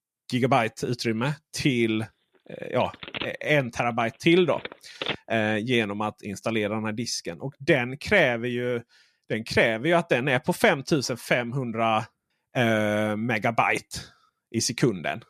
gigabyte utrymme till ja, en terabyte till. då Genom att installera den här disken. Och den kräver ju, den kräver ju att den är på 5500 megabyte i sekunden.